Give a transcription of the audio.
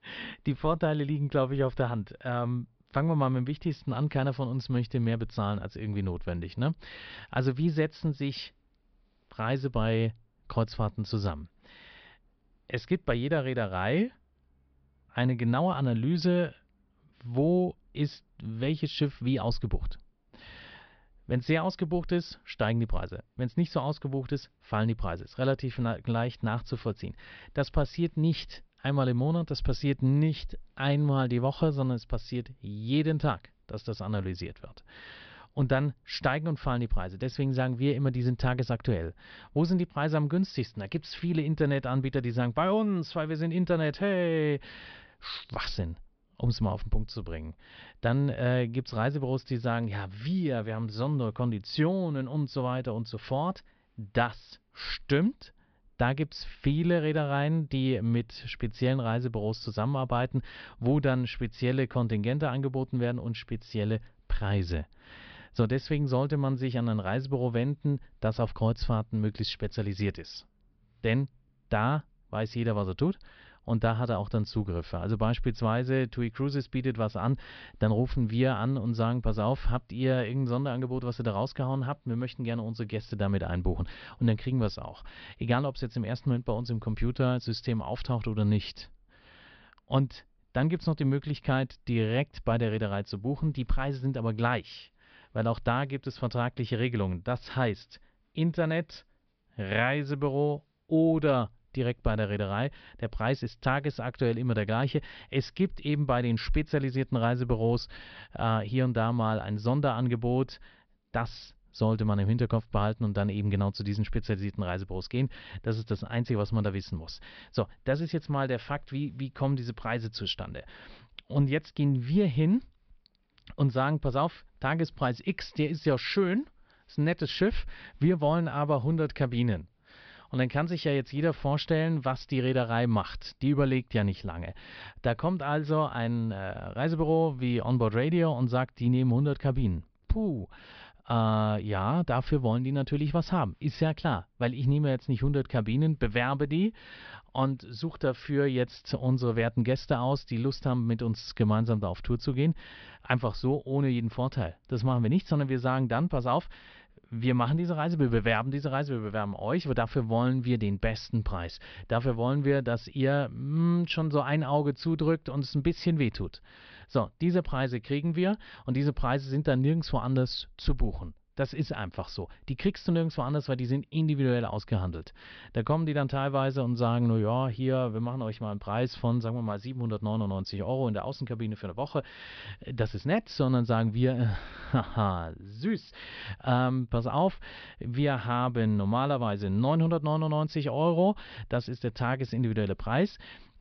Die Vorteile liegen, glaube ich, auf der Hand. Ähm, fangen wir mal mit dem Wichtigsten an. Keiner von uns möchte mehr bezahlen als irgendwie notwendig. Ne? Also wie setzen sich Preise bei Kreuzfahrten zusammen? Es gibt bei jeder Reederei... Eine genaue Analyse, wo ist welches Schiff wie ausgebucht. Wenn es sehr ausgebucht ist, steigen die Preise. Wenn es nicht so ausgebucht ist, fallen die Preise. Ist relativ leicht nachzuvollziehen. Das passiert nicht einmal im Monat, das passiert nicht einmal die Woche, sondern es passiert jeden Tag, dass das analysiert wird. Und dann steigen und fallen die Preise. Deswegen sagen wir immer, die sind tagesaktuell. Wo sind die Preise am günstigsten? Da gibt es viele Internetanbieter, die sagen, bei uns, weil wir sind Internet, hey, Schwachsinn, um es mal auf den Punkt zu bringen. Dann äh, gibt es Reisebüros, die sagen, ja wir, wir haben besondere Konditionen und so weiter und so fort. Das stimmt. Da gibt es viele Reedereien, die mit speziellen Reisebüros zusammenarbeiten, wo dann spezielle Kontingente angeboten werden und spezielle Preise. So, deswegen sollte man sich an ein Reisebüro wenden, das auf Kreuzfahrten möglichst spezialisiert ist. Denn da weiß jeder, was er tut und da hat er auch dann Zugriffe. Also beispielsweise TUI Cruises bietet was an, dann rufen wir an und sagen, pass auf, habt ihr irgendein Sonderangebot, was ihr da rausgehauen habt? Wir möchten gerne unsere Gäste damit einbuchen und dann kriegen wir es auch. Egal, ob es jetzt im ersten Moment bei uns im Computersystem auftaucht oder nicht. Und dann gibt es noch die Möglichkeit, direkt bei der Reederei zu buchen. Die Preise sind aber gleich, weil auch da gibt es vertragliche Regelungen. Das heißt, Internet, Reisebüro oder direkt bei der Reederei. Der Preis ist tagesaktuell immer der gleiche. Es gibt eben bei den spezialisierten Reisebüros äh, hier und da mal ein Sonderangebot. Das sollte man im Hinterkopf behalten und dann eben genau zu diesen spezialisierten Reisebüros gehen. Das ist das Einzige, was man da wissen muss. So, das ist jetzt mal der Fakt, wie, wie kommen diese Preise zustande? Und jetzt gehen wir hin und sagen, pass auf, Tagespreis X, der ist ja schön, ist ein nettes Schiff, wir wollen aber 100 Kabinen. Und dann kann sich ja jetzt jeder vorstellen, was die Reederei macht. Die überlegt ja nicht lange. Da kommt also ein Reisebüro wie Onboard Radio und sagt, die nehmen 100 Kabinen. Puh. Äh, ja, dafür wollen die natürlich was haben. Ist ja klar. Weil ich nehme jetzt nicht 100 Kabinen, bewerbe die und suche dafür jetzt unsere werten Gäste aus, die Lust haben, mit uns gemeinsam da auf Tour zu gehen. Einfach so, ohne jeden Vorteil. Das machen wir nicht, sondern wir sagen dann, pass auf. Wir machen diese Reise, wir bewerben diese Reise, wir bewerben euch, aber dafür wollen wir den besten Preis. Dafür wollen wir, dass ihr schon so ein Auge zudrückt und es ein bisschen wehtut. So, diese Preise kriegen wir und diese Preise sind dann nirgendwo anders zu buchen. Das ist einfach so. Die kriegst du nirgendwo anders, weil die sind individuell ausgehandelt. Da kommen die dann teilweise und sagen, no, ja, hier, wir machen euch mal einen Preis von, sagen wir mal, 799 Euro in der Außenkabine für eine Woche. Das ist nett, sondern sagen wir, haha, süß. Ähm, pass auf, wir haben normalerweise 999 Euro. Das ist der tagesindividuelle Preis.